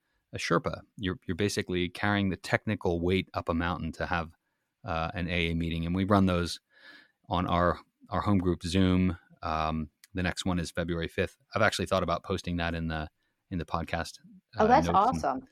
a sherpa you're you're basically carrying the technical weight up a mountain to have uh an aa meeting and we run those on our our home group zoom um the next one is February fifth. I've actually thought about posting that in the in the podcast. Oh, uh, that's awesome!